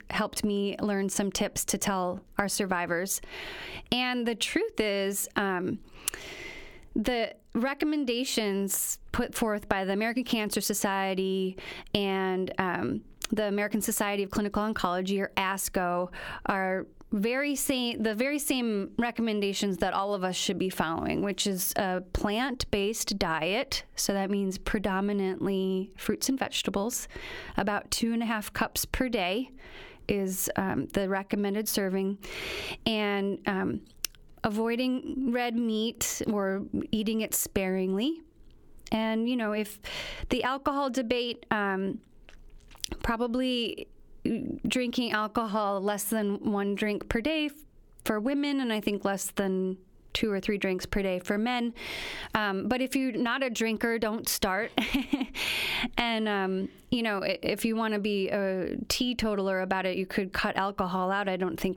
helped me learn some tips to tell our survivors. And the truth is, um, the recommendations put forth by the American Cancer Society and um, the American Society of Clinical Oncology, or ASCO, are Very same, the very same recommendations that all of us should be following, which is a plant based diet. So that means predominantly fruits and vegetables, about two and a half cups per day is um, the recommended serving, and um, avoiding red meat or eating it sparingly. And you know, if the alcohol debate, um, probably. Drinking alcohol less than one drink per day f- for women, and I think less than two or three drinks per day for men. Um, but if you're not a drinker, don't start. and, um, you know, if you want to be a teetotaler about it, you could cut alcohol out. I don't